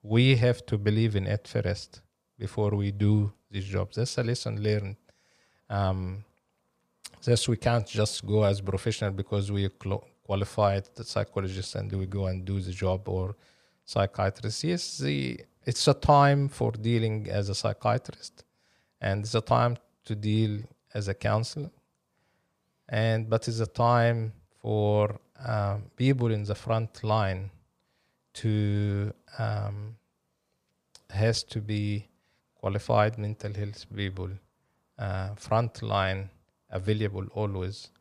we have to believe in it first before we do this job that's a lesson learned yes um, we can't just go as professional because we are qualified psychologists and we go and do the job or psychiatrist yes the, it's a time for dealing as a psychiatrist and it's a time to deal as a counselor and but it's a time for uh, people in the front line to um, has to be qualified mental health people uh, front line available always